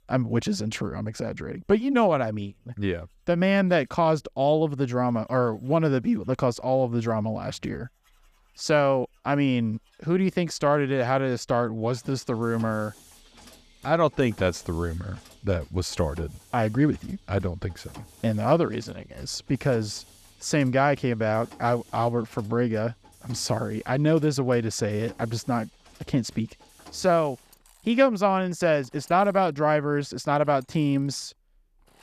I'm, which isn't true. I'm exaggerating. But you know what I mean. Yeah. The man that caused all of the drama, or one of the people that caused all of the drama last year. So, I mean, who do you think started it? How did it start? Was this the rumor? I don't think that's the rumor that was started. I agree with you. I don't think so. And the other reasoning is because the same guy came out, Albert Fabrega. I'm sorry. I know there's a way to say it. I'm just not, I can't speak. So he comes on and says, it's not about drivers. It's not about teams.